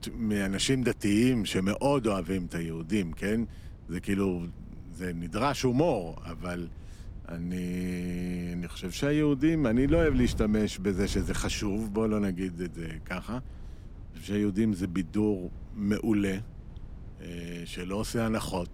מאנשים דתיים שמאוד אוהבים את היהודים, כן? זה כאילו, זה נדרש הומור, אבל אני, אני חושב שהיהודים, אני לא אוהב להשתמש בזה שזה חשוב, בוא לא נגיד את זה ככה. אני חושב שהיהודים זה בידור מעולה. Uh, שלא עושה הנחות